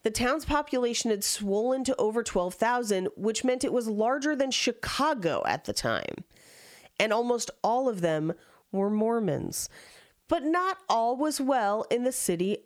the town's population had swollen to over 12,000, which meant it was larger than Chicago at the time. And almost all of them were Mormons but not all was well in the city